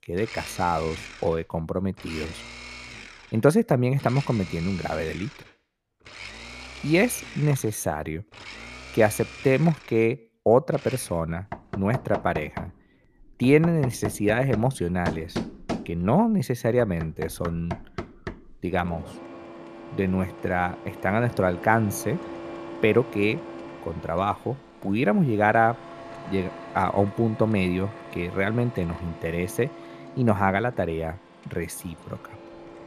que de casados o de comprometidos, entonces también estamos cometiendo un grave delito. Y es necesario que aceptemos que otra persona, nuestra pareja, tienen necesidades emocionales que no necesariamente son digamos de nuestra están a nuestro alcance, pero que con trabajo pudiéramos llegar a a un punto medio que realmente nos interese y nos haga la tarea recíproca.